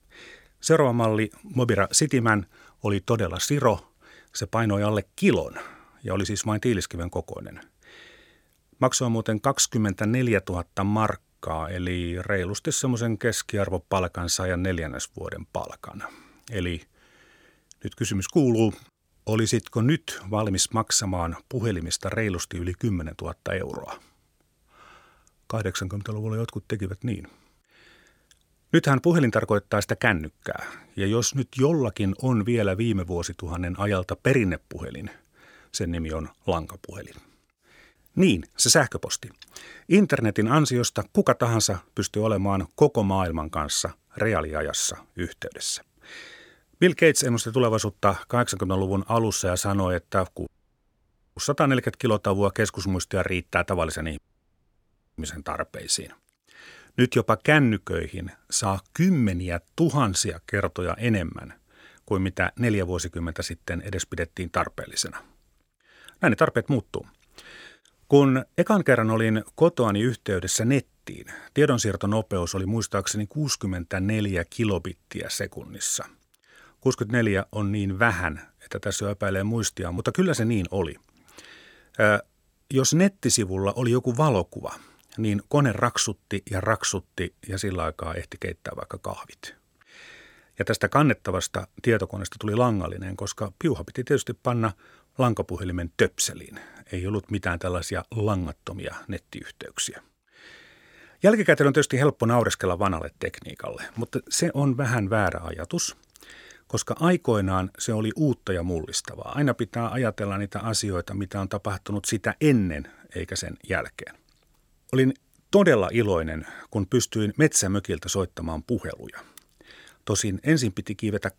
Seuraava malli, Mobira Cityman, oli todella siro. Se painoi alle kilon ja oli siis vain tiiliskiven kokoinen. Maksoi muuten 24 000 markkaa, eli reilusti semmoisen keskiarvopalkansa ja neljännesvuoden palkan. Eli nyt kysymys kuuluu, olisitko nyt valmis maksamaan puhelimista reilusti yli 10 000 euroa? 80-luvulla jotkut tekivät niin. Nythän puhelin tarkoittaa sitä kännykkää. Ja jos nyt jollakin on vielä viime vuosituhannen ajalta perinnepuhelin, sen nimi on lankapuhelin. Niin, se sähköposti. Internetin ansiosta kuka tahansa pystyy olemaan koko maailman kanssa reaaliajassa yhteydessä. Bill Gates ennusti tulevaisuutta 80-luvun alussa ja sanoi, että 640 kilotavua keskusmuistia riittää tavallisen ihmisen tarpeisiin. Nyt jopa kännyköihin saa kymmeniä tuhansia kertoja enemmän kuin mitä neljä vuosikymmentä sitten edes pidettiin tarpeellisena. Näin ne tarpeet muuttuu. Kun ekan kerran olin kotoani yhteydessä nettiin, tiedonsiirtonopeus oli muistaakseni 64 kilobittiä sekunnissa. 64 on niin vähän, että tässä jo epäilee muistia, mutta kyllä se niin oli. Jos nettisivulla oli joku valokuva, niin kone raksutti ja raksutti ja sillä aikaa ehti keittää vaikka kahvit. Ja tästä kannettavasta tietokoneesta tuli langallinen, koska piuha piti tietysti panna lankapuhelimen töpseliin. Ei ollut mitään tällaisia langattomia nettiyhteyksiä. Jälkikäteen on tietysti helppo naureskella vanalle tekniikalle, mutta se on vähän väärä ajatus, koska aikoinaan se oli uutta ja mullistavaa. Aina pitää ajatella niitä asioita, mitä on tapahtunut sitä ennen eikä sen jälkeen. Olin todella iloinen, kun pystyin metsämökiltä soittamaan puheluja. Tosin ensin piti kiivetä